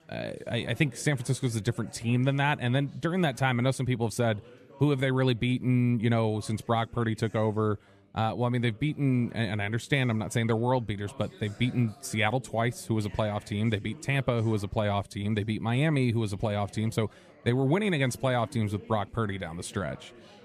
I I think San Francisco is a different team than that and then during that time I know some people have said who have they really beaten you know since Brock Purdy took over uh, well, I mean, they've beaten, and I understand. I'm not saying they're world beaters, but they've beaten Seattle twice, who was a playoff team. They beat Tampa, who was a playoff team. They beat Miami, who was a playoff team. So they were winning against playoff teams with Brock Purdy down the stretch,